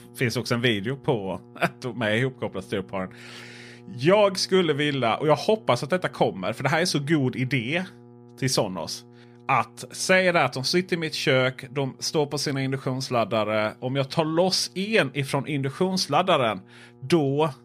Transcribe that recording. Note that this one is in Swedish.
finns det också en video på att de är ihopkopplade stereoparen. Jag skulle vilja och jag hoppas att detta kommer för det här är så god idé till Sonos. Att säga det här att de sitter i mitt kök. De står på sina induktionsladdare. Om jag tar loss en ifrån induktionsladdaren. Då